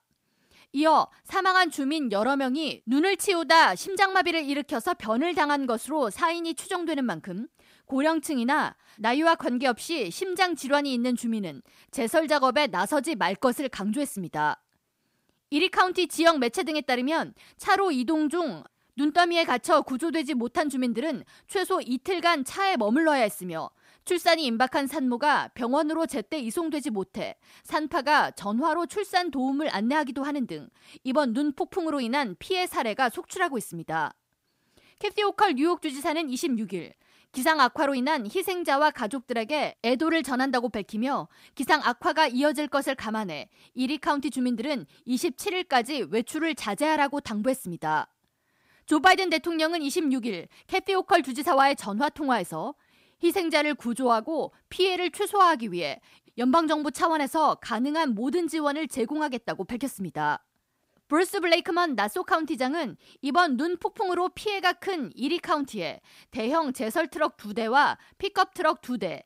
이어 사망한 주민 여러 명이 눈을 치우다 심장마비를 일으켜서 변을 당한 것으로 사인이 추정되는 만큼 고령층이나 나이와 관계없이 심장질환이 있는 주민은 재설 작업에 나서지 말 것을 강조했습니다. 이리카운티 지역 매체 등에 따르면 차로 이동 중 눈더미에 갇혀 구조되지 못한 주민들은 최소 이틀간 차에 머물러야 했으며 출산이 임박한 산모가 병원으로 제때 이송되지 못해 산파가 전화로 출산 도움을 안내하기도 하는 등 이번 눈 폭풍으로 인한 피해 사례가 속출하고 있습니다. 캐피오컬 뉴욕 주지사는 26일 기상 악화로 인한 희생자와 가족들에게 애도를 전한다고 밝히며 기상 악화가 이어질 것을 감안해 이리카운티 주민들은 27일까지 외출을 자제하라고 당부했습니다. 조 바이든 대통령은 26일 캐피오컬 주지사와의 전화통화에서 희생자를 구조하고 피해를 최소화하기 위해 연방정부 차원에서 가능한 모든 지원을 제공하겠다고 밝혔습니다. 브루스 블레이크먼 나소 카운티장은 이번 눈폭풍으로 피해가 큰 이리 카운티에 대형 제설트럭 2대와 픽업트럭 2대,